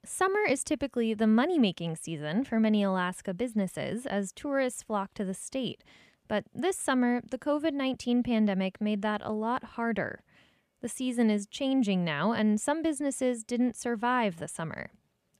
Summer is typically the money-making season for many Alaska businesses as tourists flock to the state, but this summer, the COVID-19 pandemic made that a lot harder. The season is changing now and some businesses didn't survive the summer.